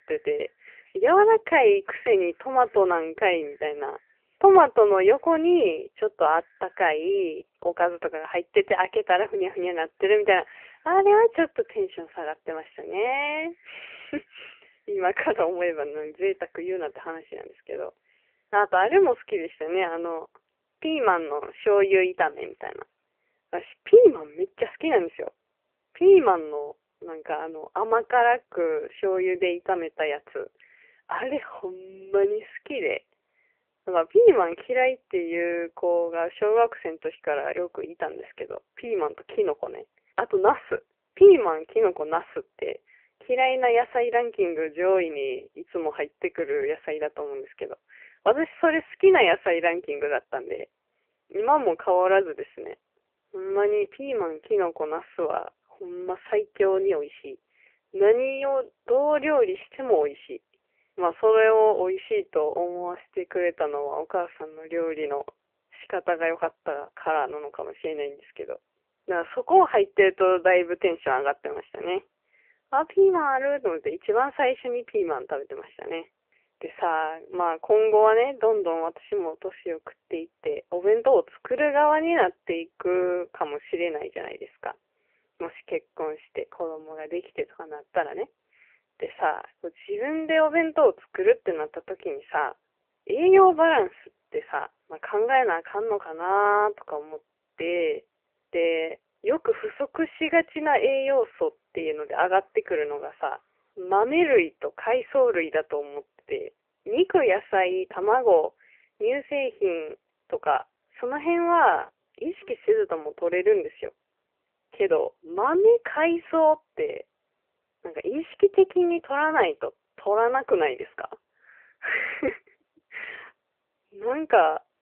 てて、柔らかいくせにトマトなんかいみたいな、トマトの横にちょっとあったかいおかずとかが入ってて、開けたらふにゃふにゃなってるみたいな、あれはちょっとテンション下がってましたね。今から思えばなんか贅沢言うなって話なんですけど。あとあれも好きでしたね。あの、ピーマンの醤油炒めみたいな。私、ピーマンめっちゃ好きなんですよ。ピーマンの、なんかあの、甘辛く醤油で炒めたやつ。あれ、ほんまに好きで。だから、ピーマン嫌いっていう子が小学生の時からよくいたんですけど。ピーマンとキノコね。あと、茄子。ピーマン、キノコ、ナスって。嫌いな野菜ランキング上位にいつも入ってくる野菜だと思うんですけど。私それ好きな野菜ランキングだったんで、今も変わらずですね。ほんまにピーマン、キノコ、ナスはほんま最強に美味しい。何をどう料理しても美味しい。まあそれを美味しいと思わせてくれたのはお母さんの料理の仕方が良かったからなのかもしれないんですけど。だからそこを入ってるとだいぶテンション上がってましたね。あ、ピーマンあると思って一番最初にピーマン食べてましたね。でさ、まあ今後はね、どんどん私も年を食っていって、お弁当を作る側になっていくかもしれないじゃないですか。もし結婚して子供ができてとかなったらね。でさ、自分でお弁当を作るってなった時にさ、栄養バランスってさ、まあ考えなあかんのかなーとか思って、で、よく不足しがちな栄養素ってっていうので上がってくるのがさ、豆類と海藻類だと思って肉、野菜、卵、乳製品とか、その辺は意識せずとも取れるんですよ。けど、豆、海藻って、なんか意識的に取らないと取らなくないですか なんか